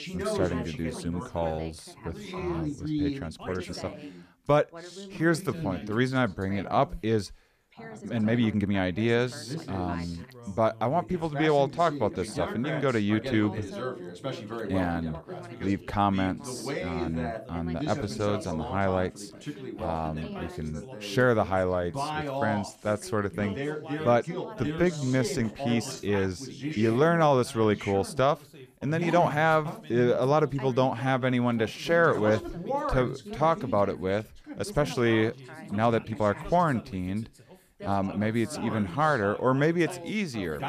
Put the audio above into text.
uh, I'm, I'm starting to do Zoom calls with uh, with Patreon supporters and stuff. But here's the point. The reason I bring it up is, and maybe you can give me ideas. Um, but I want people to be able to talk about this stuff, and you can go to YouTube and. Leave comments on on the episodes, on the highlights. Um, you can share the highlights with friends, that sort of thing. But the big missing piece is you learn all this really cool stuff, and then you don't have a lot of people don't have anyone to share it with, to talk about it with, especially now that people are quarantined. Maybe it's even harder, or maybe it's easier